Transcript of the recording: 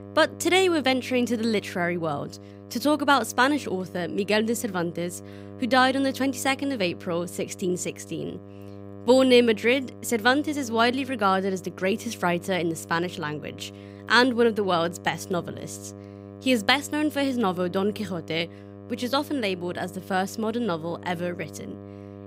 but today we're venturing to the literary world to talk about Spanish author Miguel de Cervantes, who died on the 22nd of April, 1616. Born near Madrid, Cervantes is widely regarded as the greatest writer in the Spanish language and one of the world's best novelists. He is best known for his novel Don Quixote, which is often labelled as the first modern novel ever written.